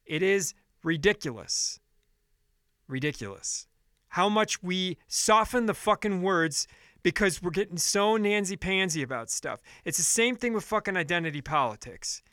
it is ridiculous. Ridiculous. How much we soften the fucking words because we're getting so nancy- pansy about stuff. It's the same thing with fucking identity politics.